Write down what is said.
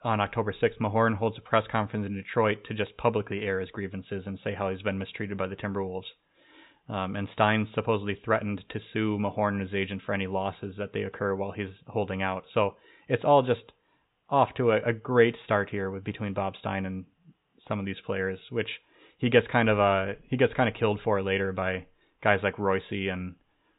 on October 6th, Mahorn holds a press conference in Detroit to just publicly air his grievances and say how he's been mistreated by the Timberwolves. Um, and Stein supposedly threatened to sue Mahorn and his agent for any losses that they occur while he's holding out. So it's all just off to a, a great start here with between Bob Stein and some of these players, which he gets kind of uh, he gets kind of killed for later by guys like Roycey and